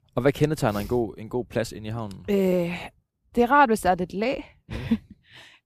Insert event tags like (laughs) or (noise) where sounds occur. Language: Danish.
Og hvad kendetegner en god, en god plads inde i havnen? Øh, det er rart, hvis der er lidt mm. lag. (laughs)